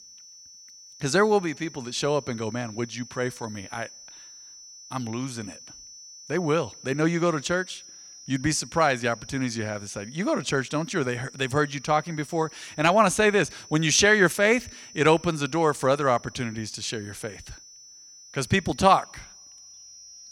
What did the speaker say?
Because there will be people that show up and go, Man, would you pray for me? I, I'm i losing it. They will. They know you go to church. You'd be surprised the opportunities you have. Like, you go to church, don't you? Or they, they've heard you talking before. And I want to say this when you share your faith, it opens a door for other opportunities to share your faith because people talk